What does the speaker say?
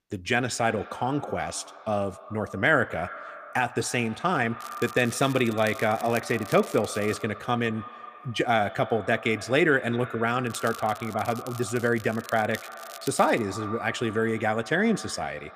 the genocidal conquest of North America at the same time that then somebody like uh, Alexei de Tocqueville say is going to come in a couple of decades later and look around and start talking about how oh, this is a very democratic, society this is actually a very egalitarian society